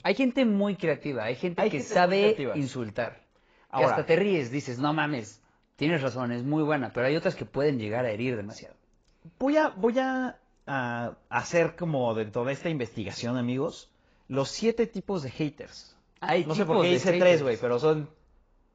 Hay gente muy creativa, hay gente hay que gente sabe insultar. Ahora, que hasta te ríes, dices, no mames, tienes razón, es muy buena, pero hay otras que pueden llegar a herir demasiado. Voy a, voy a, a hacer como dentro de toda esta investigación, amigos, los siete tipos de haters. Hay no sé tipos por qué dice tres, güey, pero son